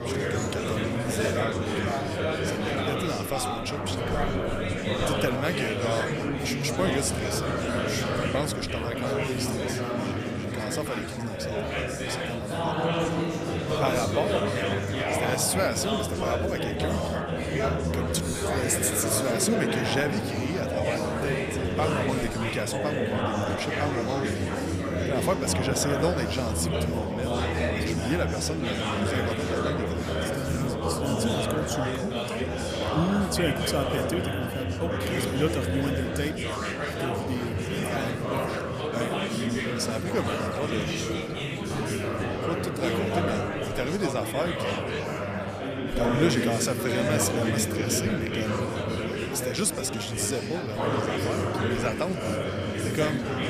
j'étais un communicateur misérable puis que ça me pétait dans la face one shot puis c'était comme t'sais, tellement que genre je suis pas un gars de stressé je pense que je tolère quand même bien le stress mais j'ai... j'ai commencé à faire des crises d'anxiété à un certain moment donné mm. par rapport mais c'était la situation mais c'était par rapport à quelqu'un puis comme toute situation mais que j'avais créé à travers le temps tu sais par mon manque de communication par mon manque de leadership par mon manque de le plein affaire parce que j'essayais donc d'être gentil pis que tout le monde m'aime, genre. Mais C'est j'oubliais ça. la personne la plus importante là-dedans qui était moi. T'sais. Tu t'en as-tu rendu, as rendu compte sur le coup, mettons? Ou tu sais, un coup que ça a pété, t'es comme fait, oh Chris, pis là, t'as de le tape, pis t'as vu des, des red flags ouais. à des places? Ben ça a pris comme un genre de. Je vais pas tout te raconter, mais il est arrivé des affaires, pis comme là, j'ai commencé à vraiment, vraiment stresser, mais comme c'était juste parce que je disais pas vraiment les affaires, pis mm-hmm. mes attentes, et c'était comme